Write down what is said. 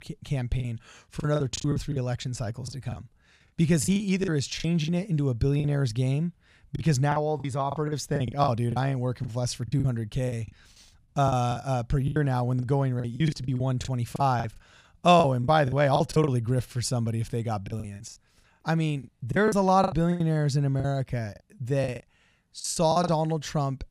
campaign for another two or three election cycles to come, because he either is changing it into a billionaire's game, because now all these operatives think, oh, dude, I ain't working for less for 200k uh, uh, per year now when the going rate used to be 125. Oh, and by the way, I'll totally grift for somebody if they got billions. I mean, there's a lot of billionaires in America that saw Donald Trump